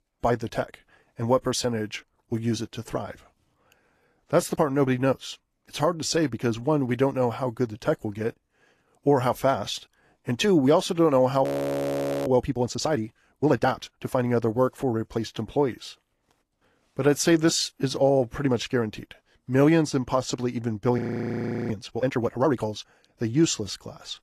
by the tech, and what percentage will use it to thrive? That's the part nobody knows. It's hard to say because, one, we don't know how good the tech will get, or how fast, and two, we also don't know how well people in society will adapt to finding other work for replaced employees. But I'd say this is all pretty much guaranteed. Millions and possibly even billions will enter what Harari calls. The useless class,